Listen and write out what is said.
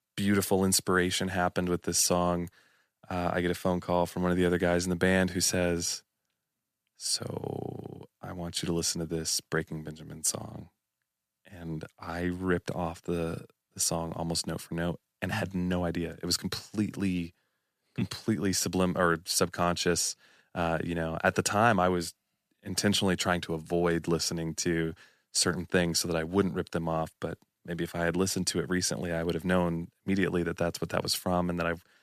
beautiful inspiration happened with this song, uh, I get a phone call from one of the other guys in the band who says, So I want you to listen to this Breaking Benjamin song. And I ripped off the, the song almost note for note and had no idea. It was completely. Completely sublim or subconscious, uh, you know. At the time, I was intentionally trying to avoid listening to certain things so that I wouldn't rip them off. But maybe if I had listened to it recently, I would have known immediately that that's what that was from, and that i